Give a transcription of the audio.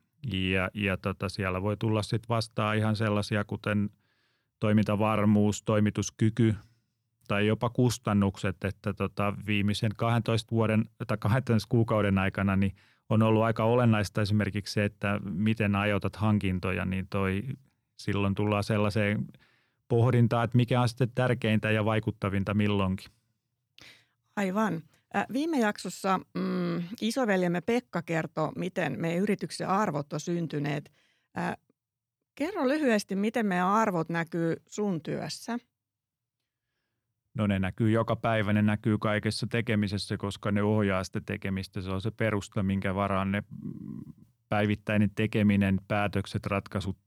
Ja, ja tota, siellä voi tulla sitten vastaan ihan sellaisia, kuten toimintavarmuus, toimituskyky tai jopa kustannukset, että tota, viimeisen 12, vuoden, tai kuukauden aikana niin on ollut aika olennaista esimerkiksi se, että miten aiotat hankintoja, niin toi silloin tullaan sellaiseen pohdintaan, että mikä on sitten tärkeintä ja vaikuttavinta milloinkin. Aivan. Viime jaksossa mm, isoveljemme Pekka kertoo, miten me yrityksen arvot on syntyneet. Kerro lyhyesti, miten meidän arvot näkyy sun työssä? No ne näkyy joka päivä, ne näkyy kaikessa tekemisessä, koska ne ohjaa sitä tekemistä. Se on se perusta, minkä varaan ne päivittäinen tekeminen, päätökset, ratkaisut